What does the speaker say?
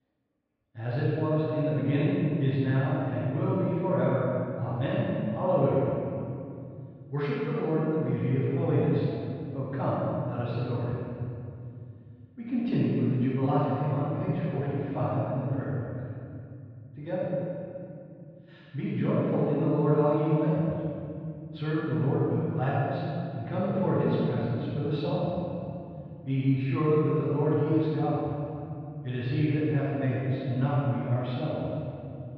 as it was in the beginning, is now, and will be forever. Amen. Alleluia. Worship the Lord in the beauty of holiness. Oh, come, let us adore him. We continue with the Jubilate on page 45 in the Prayer Book. Together. Be joyful in the Lord, all ye lands. Serve the Lord with gladness, and come before his presence with a song. Be ye sure that the Lord he is God; it is he that hath made us, and not we ourselves;